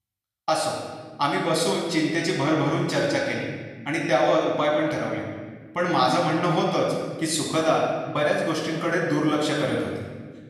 असो आम्ही बसून चिंतेची भरभरून चर्चा केली आणि त्यावर उपाय पण ठरवले पण माझं म्हणणं होतंच की सुखदा बऱ्याच गोष्टींकडे दुर्लक्ष करत होती